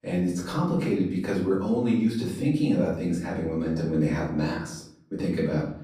and it's complicated because we're only used to thinking about things having momentum when they have mass we think about